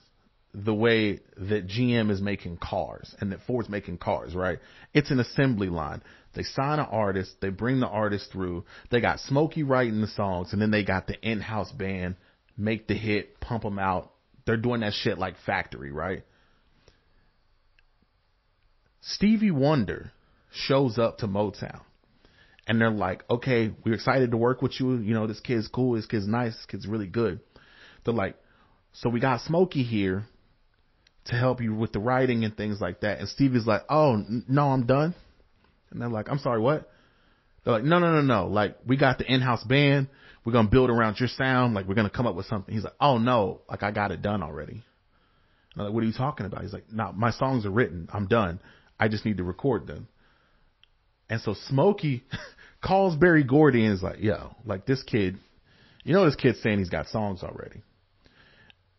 the way that GM is making cars and that Ford's making cars, right? It's an assembly line. They sign an artist, they bring the artist through, they got Smokey writing the songs, and then they got the in house band make the hit, pump them out. They're doing that shit like factory, right? Stevie Wonder shows up to Motown and they're like, okay, we're excited to work with you. You know, this kid's cool. This kid's nice. This kid's really good. They're like, so we got Smokey here to help you with the writing and things like that. And Stevie's like, oh, n- no, I'm done. And they're like, I'm sorry, what? They're like, no, no, no, no. Like, we got the in house band. We're gonna build around your sound, like we're gonna come up with something. He's like, "Oh no, like I got it done already." And I'm like, "What are you talking about?" He's like, "No, nah, my songs are written. I'm done. I just need to record them." And so Smokey calls Barry Gordy and is like, "Yo, like this kid, you know, this kid's saying he's got songs already."